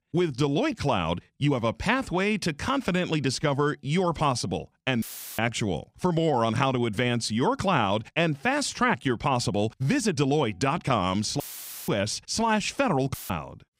with deloitte cloud, you have a pathway to confidently discover your possible and actual. for more on how to advance your cloud and fast track your possible, visit deloitte.com/us/federal-cloud.